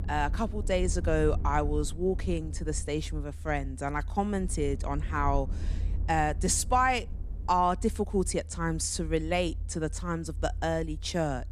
Uh, a couple of days ago, I was walking to the station with a friend and I commented on how, uh, despite our difficulty at times to relate to the times of the early